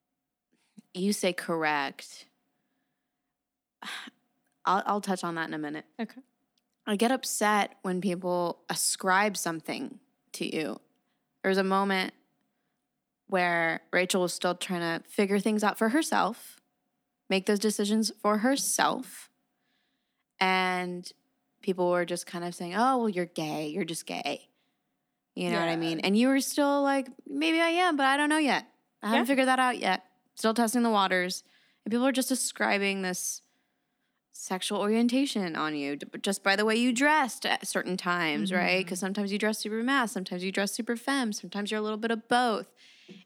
You say correct. I'll I'll touch on that in a minute. Okay. I get upset when people ascribe something to you. There was a moment where Rachel was still trying to figure things out for herself, make those decisions for herself, and people were just kind of saying, "Oh, well, you're gay. You're just gay." You know yeah. what I mean? And you were still like, "Maybe I am, but I don't know yet. I yeah. haven't figured that out yet." Still testing the waters. And people are just describing this sexual orientation on you just by the way you dressed at certain times, mm-hmm. right? Because sometimes you dress super mass. sometimes you dress super femme, sometimes you're a little bit of both.